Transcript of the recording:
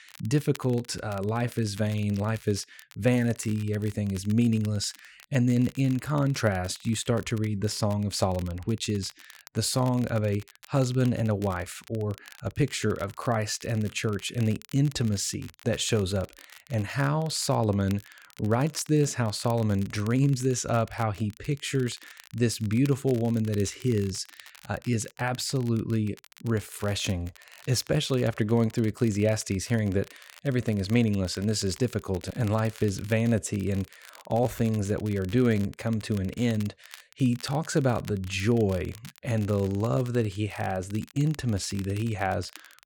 difficult uh, life is vain, life is vanity, everything is meaningless. And then in contrast, you start to read the Song of Solomon, which is the song of a husband and a wife or a picture of Christ and the church and the intimacy that shows up and how Solomon. Writes this, how Solomon dreams this up, how he pictures this beautiful woman that is his uh, is absolutely refreshing, especially after going through Ecclesiastes, hearing that everything is meaningless and this is difficult and life is vanity and all things that we are doing come to an end. He talks about the joy and the love that he has, the intimacy that he has